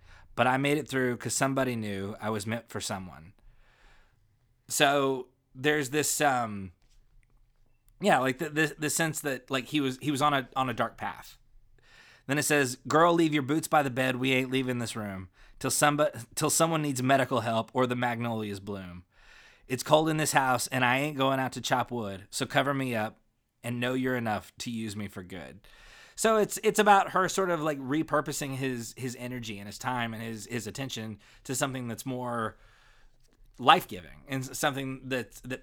but I made it through because somebody knew I was meant for someone. So there's this, um yeah, like the, the the sense that like he was he was on a on a dark path. Then it says, "Girl, leave your boots by the bed. We ain't leaving this room till somebody till someone needs medical help or the magnolias bloom. It's cold in this house, and I ain't going out to chop wood. So cover me up and know you're enough to use me for good." So it's it's about her sort of like repurposing his his energy and his time and his his attention to something that's more. Life giving and something that, that